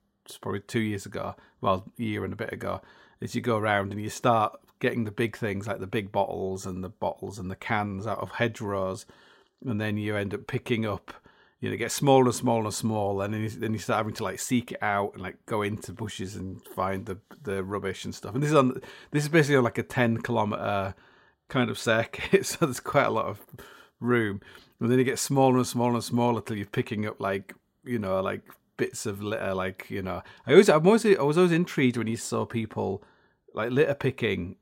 was probably two years ago well a year and a bit ago as you go around and you start getting the big things like the big bottles and the bottles and the cans out of hedgerows and then you end up picking up you know get smaller, smaller, smaller, smaller and smaller and smaller and then you start having to like seek it out and like go into bushes and find the, the rubbish and stuff and this is on this is basically on like a 10 kilometre kind of sec it's so there's quite a lot of room and then you get smaller and smaller and smaller till you're picking up like you know like bits of litter like you know i always i was always intrigued when you saw people like litter picking